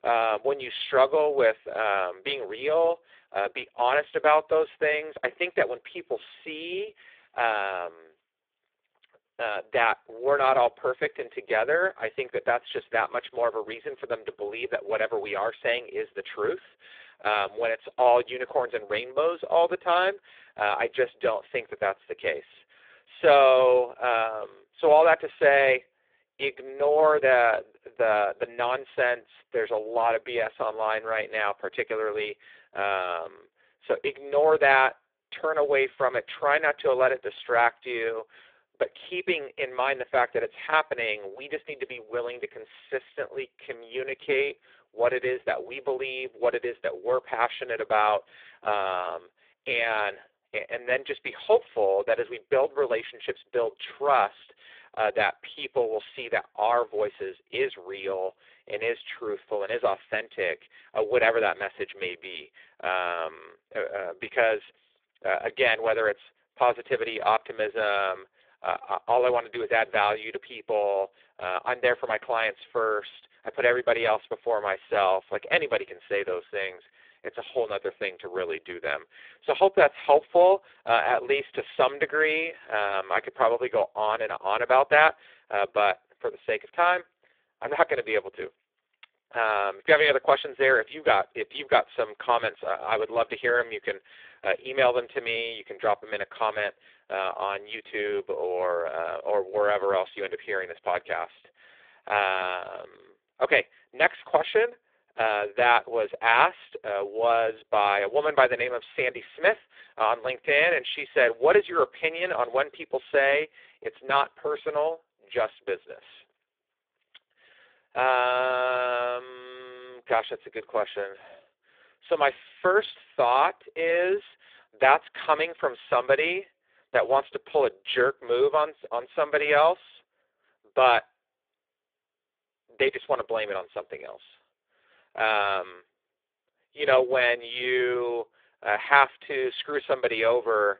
when you struggle with um, being real, uh, be honest about those things. I think that when people see, um, uh, that we're not all perfect, and together, I think that that's just that much more of a reason for them to believe that whatever we are saying is the truth. Um, when it's all unicorns and rainbows all the time, uh, I just don't think that that's the case. So, um, so all that to say, ignore the the the nonsense. There's a lot of BS online right now, particularly. Um, so, ignore that. Turn away from it. Try not to let it distract you. But keeping in mind the fact that it's happening, we just need to be willing to consistently communicate what it is that we believe, what it is that we're passionate about, um, and and then just be hopeful that as we build relationships, build trust, uh, that people will see that our voices is real and is truthful and is authentic, uh, whatever that message may be. Um, uh, because uh, again, whether it's positivity, optimism. Uh, all i want to do is add value to people uh, i'm there for my clients first i put everybody else before myself like anybody can say those things it's a whole nother thing to really do them so hope that's helpful uh, at least to some degree um, i could probably go on and on about that uh, but for the sake of time i'm not going to be able to um, if you have any other questions there if you've got if you've got some comments uh, i would love to hear them you can uh, email them to me you can drop them in a comment uh, on youtube or uh, or wherever else you end up hearing this podcast um, okay next question uh, that was asked uh, was by a woman by the name of sandy smith on linkedin and she said what is your opinion on when people say it's not personal just business um, gosh, that's a good question. So my first thought is that's coming from somebody that wants to pull a jerk move on on somebody else, but they just want to blame it on something else. Um, you know, when you uh, have to screw somebody over